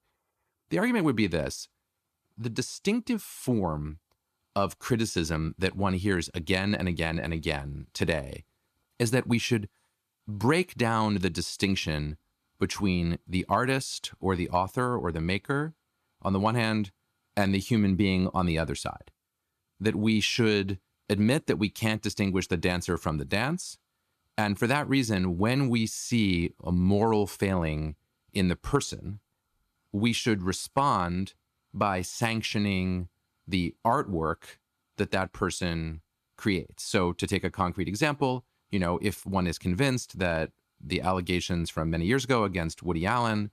The argument would be this the distinctive form of criticism that one hears again and again and again today is that we should break down the distinction between the artist or the author or the maker on the one hand and the human being on the other side that we should admit that we can't distinguish the dancer from the dance and for that reason when we see a moral failing in the person we should respond by sanctioning the artwork that that person creates so to take a concrete example you know if one is convinced that the allegations from many years ago against Woody Allen